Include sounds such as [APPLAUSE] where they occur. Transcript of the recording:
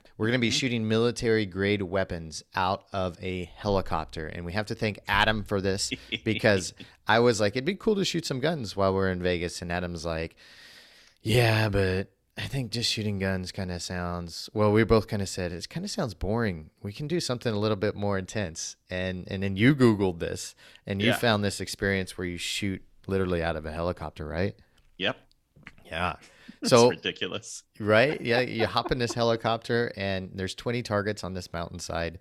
we're going to be mm-hmm. shooting military grade weapons out of a helicopter and we have to thank adam for this because [LAUGHS] i was like it'd be cool to shoot some guns while we're in vegas and adam's like yeah but i think just shooting guns kind of sounds well we both kind of said it kind of sounds boring we can do something a little bit more intense and and then you googled this and you yeah. found this experience where you shoot literally out of a helicopter right yep yeah That's so ridiculous [LAUGHS] right yeah you hop in this helicopter and there's 20 targets on this mountainside